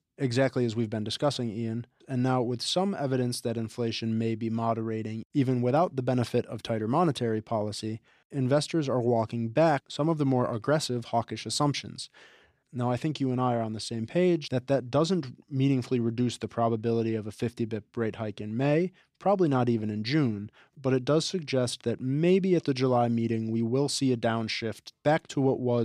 Exactly as we've been discussing, Ian. And now, with some evidence that inflation may be moderating even without the benefit of tighter monetary policy, investors are walking back some of the more aggressive hawkish assumptions. Now, I think you and I are on the same page that that doesn't meaningfully reduce the probability of a 50-bit rate hike in May, probably not even in June, but it does suggest that maybe at the July meeting we will see a downshift back to what